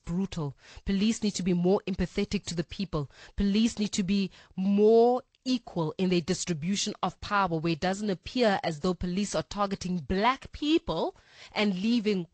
brutal. Police need to be more empathetic to the people. Police need to be more equal in their distribution of power where it doesn't appear as though police are targeting black people and leaving